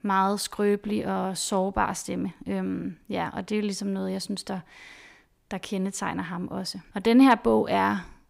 meget skrøbelig og sårbar stemme. Øhm, ja, og det er ligesom noget, jeg synes, der, der kendetegner ham også. Og den her bog er,